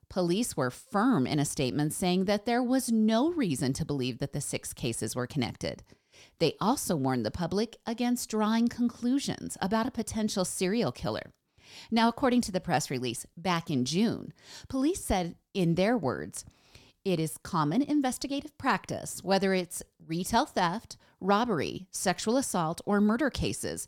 Police were firm in a statement saying that there was no reason to believe that the six cases were connected. They also warned the public against drawing conclusions about a potential serial killer. Now, according to the press release back in June, police said, in their words, it is common investigative practice, whether it's retail theft, robbery, sexual assault, or murder cases,